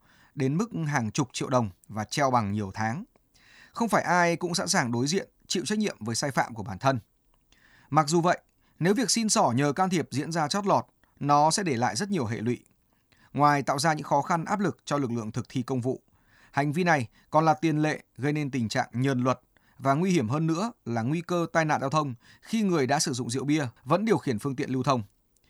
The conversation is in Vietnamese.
đến mức hàng chục triệu đồng và treo bằng nhiều tháng. Không phải ai cũng sẵn sàng đối diện, chịu trách nhiệm với sai phạm của bản thân. Mặc dù vậy, nếu việc xin sỏ nhờ can thiệp diễn ra chót lọt, nó sẽ để lại rất nhiều hệ lụy. Ngoài tạo ra những khó khăn áp lực cho lực lượng thực thi công vụ, hành vi này còn là tiền lệ gây nên tình trạng nhờn luật và nguy hiểm hơn nữa là nguy cơ tai nạn giao thông khi người đã sử dụng rượu bia vẫn điều khiển phương tiện lưu thông.